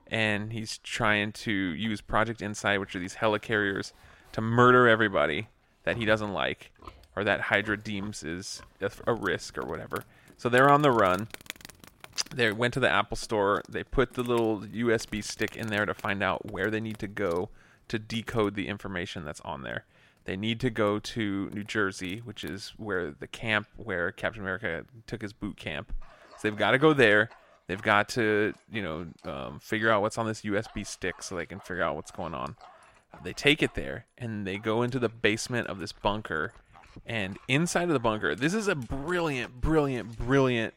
and he's trying to use Project Insight, which are these helicarriers to murder everybody that he doesn't like or that hydra deems is a risk or whatever so they're on the run they went to the apple store they put the little usb stick in there to find out where they need to go to decode the information that's on there they need to go to new jersey which is where the camp where captain america took his boot camp so they've got to go there they've got to you know um, figure out what's on this usb stick so they can figure out what's going on they take it there and they go into the basement of this bunker. And inside of the bunker, this is a brilliant, brilliant, brilliant